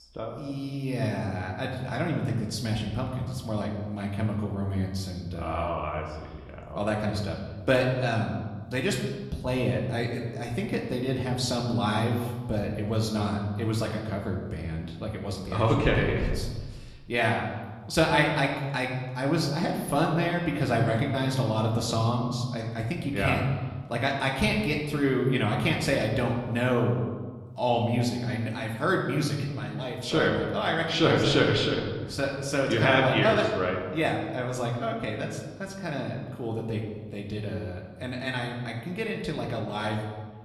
stuff. Yeah, I, d- I don't even think it's smashing pumpkins. It's more like My Chemical Romance and uh, oh I see yeah, okay. all that kind of stuff. But um, they just play it. I it, I think it, they did have some live, but it was not. It was like a cover band. Like it wasn't the actual. Okay. yeah. So I, I I I was I had fun there because I recognized a lot of the songs. I, I think you yeah. can't like I I can't get through. You know I can't say I don't know. All music. I I've heard music in my life, so sure. I'm like, oh, I recognize Sure, that. sure, sure. So so it's you kind have of like, ears, oh, right? Yeah, I was like, oh, okay, that's that's kind of cool that they they did a and and I I can get into like a live